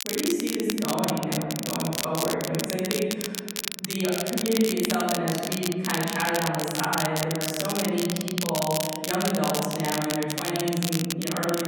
where do you see this going now going forward you know because i think the community itself and as we've kind of chatted on the side there are so many people young adults now in their 20s and you know early